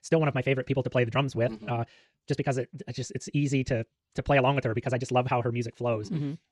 Still, one of my favorite people to play the drums with, mm-hmm. uh, just because it it's, just, it's easy to to play along with her because I just love how her music flows.